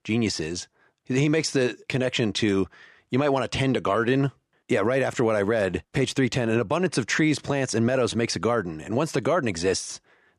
geniuses he makes the connection to you might want to tend a garden yeah right after what i read page 310 an abundance of trees plants and meadows makes a garden and once the garden exists